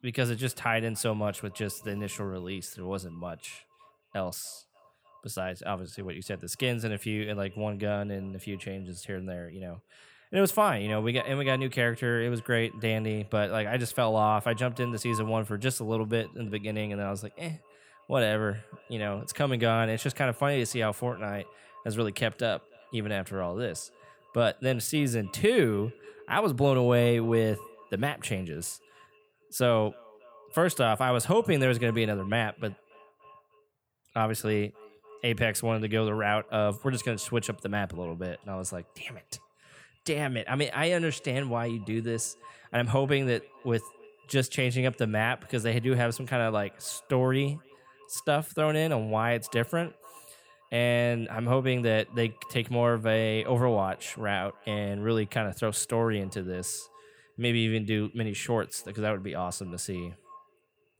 because it just tied in so much with just the initial release, there wasn't much else. Besides, obviously, what you said, the skins and a few, and like one gun and a few changes here and there, you know. And it was fine, you know, we got, and we got a new character. It was great, dandy, but like I just fell off. I jumped into season one for just a little bit in the beginning, and then I was like, eh, whatever, you know, it's come and gone. It's just kind of funny to see how Fortnite has really kept up even after all this. But then season two, I was blown away with the map changes. So, first off, I was hoping there was going to be another map, but obviously, Apex wanted to go the route of we're just gonna switch up the map a little bit. And I was like, damn it. Damn it. I mean, I understand why you do this. And I'm hoping that with just changing up the map, because they do have some kind of like story stuff thrown in on why it's different. And I'm hoping that they take more of a Overwatch route and really kind of throw story into this. Maybe even do many shorts, because that would be awesome to see.